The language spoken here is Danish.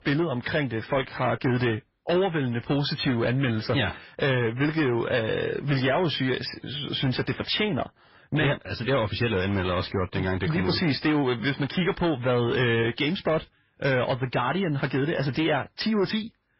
billede omkring det. Folk har givet det overvældende positive anmeldelser, ja. øh, hvilket jo øh, vil jeg jo syge, synes, at det fortjener. men ja, altså det har officielle anmeldere også gjort, dengang det kom Lige præcis. Ud. Det er jo, hvis man kigger på, hvad uh, GameSpot øh, og The Guardian har givet det. Altså, det er 10 ud af 10.